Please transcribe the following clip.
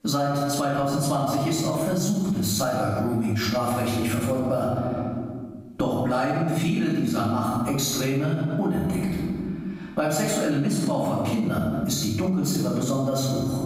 seit 2020 ist auch versuchtes cybergrooming strafrechtlich verfolgbar doch bleiben viele dieser machtextreme unentdeckt beim sexuellen missbrauch von kindern ist die dunkelziffer besonders hoch